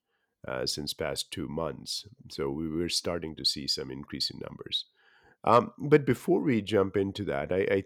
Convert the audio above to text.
uh, since past two months, so we we're starting to see some increase in numbers. Um, but before we jump into that, I I,